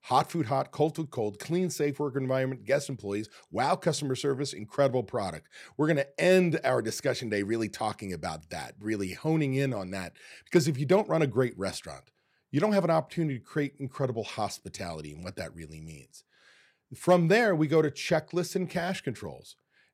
Hot food hot, cold food cold, clean, safe work environment, guest employees, wow customer service, incredible product. We're gonna end our discussion day really talking about that, really honing in on that. Because if you don't run a great restaurant, you don't have an opportunity to create incredible hospitality and what that really means. From there, we go to checklists and cash controls.